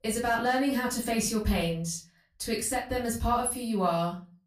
is about learning how to face your pains, to accept them as part of who you are,